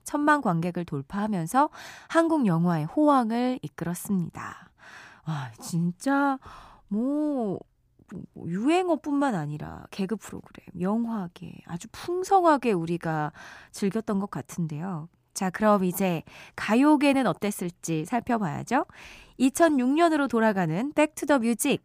천만 관객을 돌파하면서 한국 영화의 호황을 이끌었습니다. 와, 진짜, 뭐, 뭐 유행어뿐만 아니라 개그 프로그램, 영화계 아주 풍성하게 우리가 즐겼던 것 같은데요. 자, 그럼 이제 가요계는 어땠을지 살펴봐야죠. 2006년으로 돌아가는 백투더뮤직